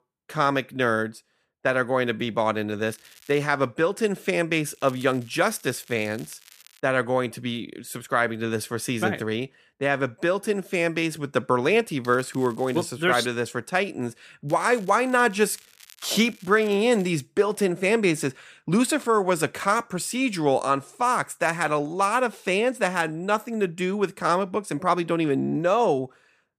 comic nerds that are going to be bought into this. They have a built in fan base of young Justice fans that are going to be subscribing to this for season right. 3. They have a built-in fan base with the Berlantiverse who are going well, to subscribe to this for Titans. Why why not just keep bringing in these built-in fan bases? Lucifer was a cop procedural on Fox that had a lot of fans that had nothing to do with comic books and probably don't even know